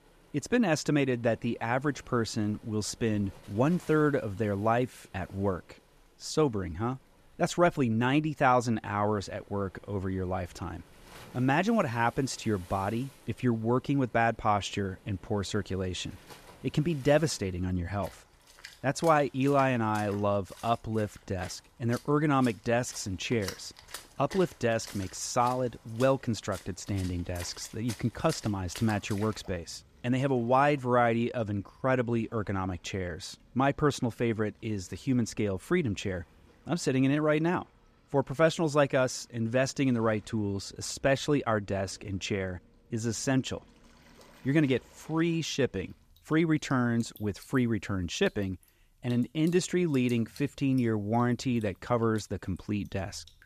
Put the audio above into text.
It's been estimated that the average person will spend one third of their life at work. Sobering, huh? That's roughly 90,000 hours at work over your lifetime. Imagine what happens to your body if you're working with bad posture and poor circulation. It can be devastating on your health. That's why Eli and I love Uplift Desk and their ergonomic desks and chairs. Uplift Desk makes solid, well constructed standing desks that you can customize to match your workspace. And they have a wide variety of incredibly ergonomic chairs. My personal favorite is the human scale Freedom Chair. I'm sitting in it right now. For professionals like us, investing in the right tools, especially our desk and chair, is essential. You're going to get free shipping. Free returns with free return shipping and an industry leading 15 year warranty that covers the complete desk.